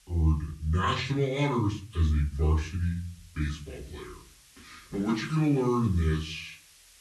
earned national honors as a varsity baseball player. And what you're going to learn in this